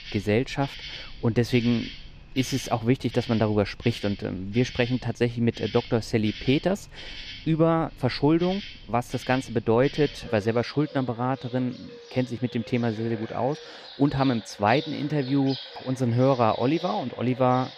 Gesellschaft und deswegen ist es auch wichtig, dass man darüber spricht und äh, wir sprechen tatsächlich mit äh, Dr. Sally Peters über Verschuldung, was das Ganze bedeutet, weil selber Schuldnerberaterin, kennt sich mit dem Thema sehr, sehr gut aus und haben im zweiten Interview unseren Hörer Oliver, und Oliver